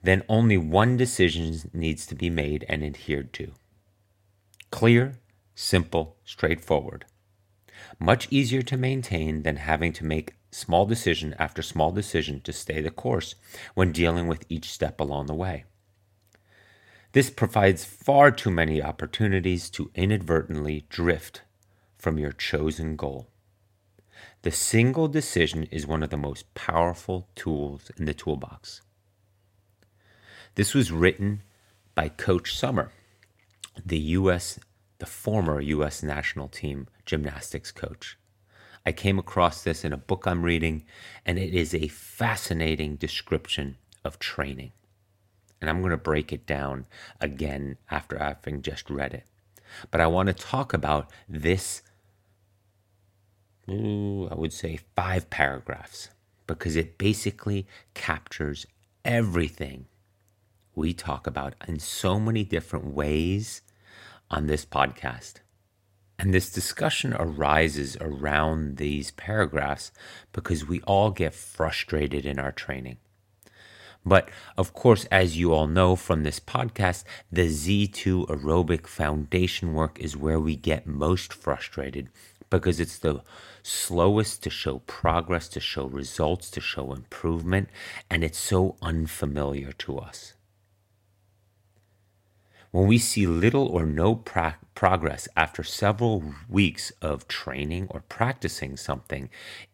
then only one decision needs to be made and adhered to clear, simple, straightforward. Much easier to maintain than having to make small decision after small decision to stay the course when dealing with each step along the way. This provides far too many opportunities to inadvertently drift from your chosen goal. The single decision is one of the most powerful tools in the toolbox. This was written by Coach Summer, the U.S. the former U.S. national team gymnastics coach. I came across this in a book I'm reading, and it is a fascinating description of training. And I'm going to break it down again after I've just read it. But I want to talk about this. Ooh, I would say five paragraphs because it basically captures everything we talk about in so many different ways on this podcast. And this discussion arises around these paragraphs because we all get frustrated in our training. But of course, as you all know from this podcast, the Z2 aerobic foundation work is where we get most frustrated because it's the slowest to show progress to show results to show improvement and it's so unfamiliar to us when we see little or no pra- progress after several weeks of training or practicing something